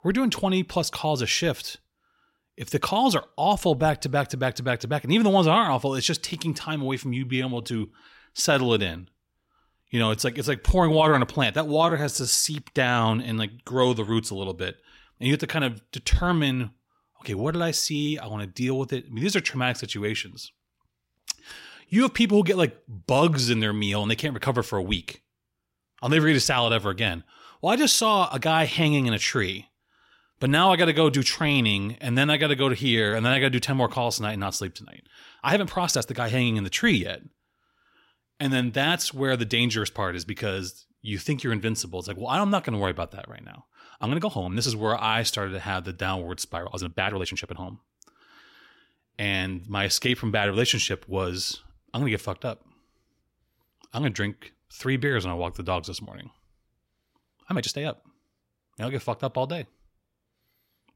We're doing twenty plus calls a shift. If the calls are awful back to back to back to back to back, and even the ones that aren't awful, it's just taking time away from you being able to settle it in. You know, it's like it's like pouring water on a plant. That water has to seep down and like grow the roots a little bit. And you have to kind of determine, okay, what did I see? I want to deal with it. I mean, these are traumatic situations. You have people who get like bugs in their meal and they can't recover for a week. I'll never eat a salad ever again. Well, I just saw a guy hanging in a tree. But now I gotta go do training, and then I gotta go to here, and then I gotta do 10 more calls tonight and not sleep tonight. I haven't processed the guy hanging in the tree yet. And then that's where the dangerous part is because you think you're invincible. It's like, well, I'm not gonna worry about that right now. I'm gonna go home. And this is where I started to have the downward spiral. I was in a bad relationship at home. And my escape from bad relationship was I'm gonna get fucked up. I'm gonna drink three beers when I walk the dogs this morning. I might just stay up. I'll get fucked up all day,